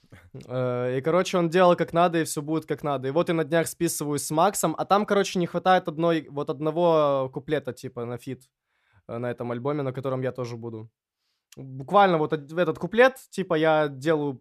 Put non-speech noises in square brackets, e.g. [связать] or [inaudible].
[связать] и, короче, он делал как надо, и все будет как надо. И вот я на днях списываюсь с Максом, а там, короче, не хватает одной, вот одного куплета типа на фит на этом альбоме, на котором я тоже буду. Буквально вот в этот куплет, типа, я делаю